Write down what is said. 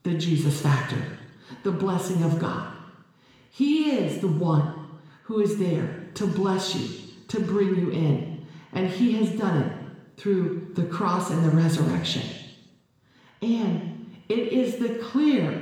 the Jesus factor, the blessing of God. He is the one who is there to bless you, to bring you in and he has done it through the cross and the resurrection. And it is the clear,